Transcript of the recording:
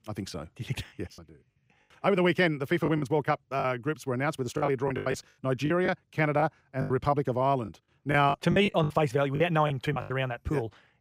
I think so. Do you think so? Yes, I do. Over the weekend, the FIFA Women's World Cup uh, groups were announced with Australia drawing to face Nigeria, Canada, and the Republic of Ireland. Now, to me, on face value, without knowing too much around that pool,